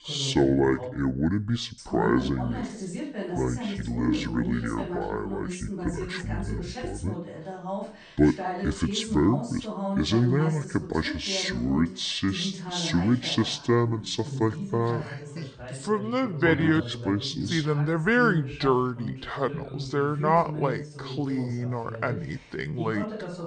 so like it wouldn't be surprising if like he lives really nearby like he could actually live above it but if it's very isn't there like a bunch of sewage system and stuff like that from the video see them they're very dirty tunnels they're not like clean or anything like